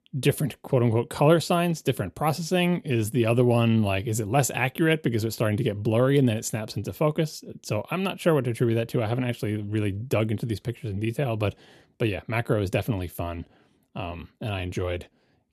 different quote unquote color signs, different processing? Is the other one like is it less accurate because it's starting to get blurry and then it snaps into focus? So I'm not sure what to attribute that to. I haven't actually really dug into these pictures in detail, but but yeah, macro is definitely fun. Um, and I enjoyed